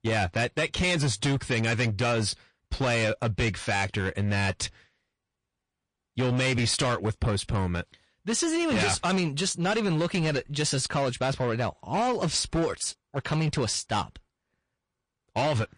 yeah, that that Kansas Duke thing, I think, does play a, a big factor in that you'll maybe start with postponement. This isn't even yeah. just I mean just not even looking at it just as college basketball right now. All of sports are coming to a stop. All of it.